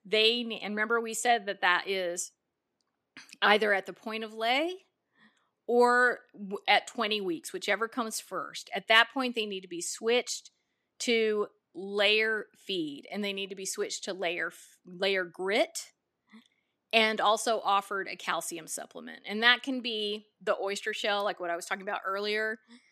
they and remember we said that that is either at the point of lay or at 20 weeks whichever comes first at that point they need to be switched to layer feed and they need to be switched to layer layer grit and also offered a calcium supplement. And that can be the oyster shell, like what I was talking about earlier,